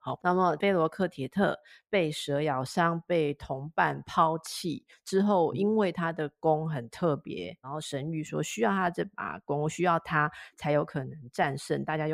好，那么菲罗克铁特被蛇咬伤，被同伴抛弃之后，因为他的弓很特别，然后神谕说需要他这把弓，需要他才有可能战胜，大家